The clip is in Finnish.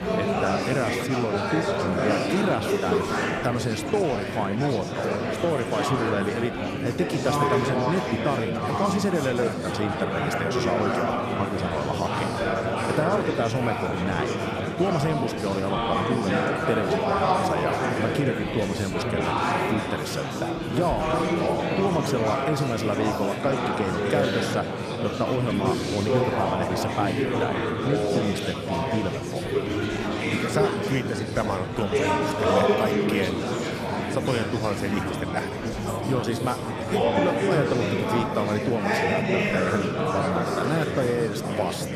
että eräs silloinen tuttu, niin vielä kerästään tämmöisen StoryFy-muotoon, StoryFy-sivulle. Eli, eli he teki tästä tämmöisen nettitarinan, joka on siis edelleen löydettävissä internetistä, jos osaa oikeilla hakusanoilla hakea. Ja tämä alkoi tämä somekohu näin. Tuomas Embuske oli aloittanut uuden televisio-ohjelmansa ja mä kirjoitin Tuomas Embuskelle Twitterissä, että jaaha. Tuomaksella ensimmäisellä viikolla kaikki keinot käytössä, jotta ohjelma on iltapäivälehdissä päivittäin. Nyt tunnustettiin pilven poltto. Eli sä twiittasit tämän Tuomas Enbuskelle kaikkien satojen tuhansien ihmisten nähden. Joo, siis mä en kyllä ajatellut tätä twiittaa, vaan niin Tuomakselle ajattelin, että ei hän varmaan tätä näe tai ei edes